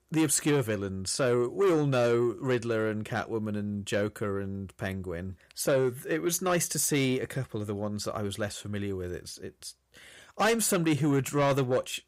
the obscure villains. So we all know Riddler and Catwoman and Joker and Penguin. So it was nice to see a couple of the ones that I was less familiar with. It's it's I'm somebody who would rather watch